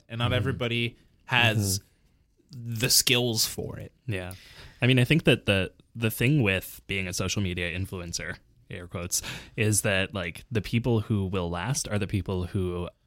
and not mm. everybody has mm-hmm. the skills for it. Yeah. I mean, I think that the the thing with being a social media influencer air quotes is that like the people who will last are the people who